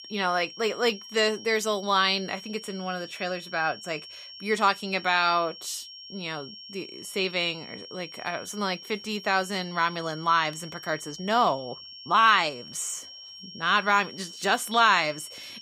You know, like, like like the there's a line I think it's in one of the trailers about it's like you're talking about you know the saving or like uh, something like fifty thousand Romulan lives, and Picard says no lives not rhymes just, just lives